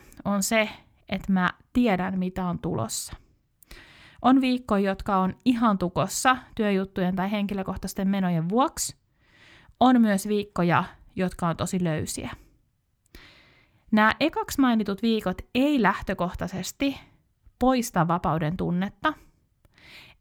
on se, että mä tiedän, mitä on tulossa. On viikkoja, jotka on ihan tukossa työjuttujen tai henkilökohtaisten menojen vuoksi. On myös viikkoja, jotka on tosi löysiä. Nämä ekaks mainitut viikot ei lähtökohtaisesti poista vapauden tunnetta,